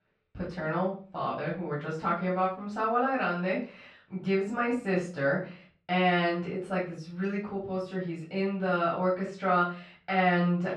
paternal father, who we're just talking about from Sahuala Grande, gives my sister, and it's like this really cool poster. He's in the orchestra. And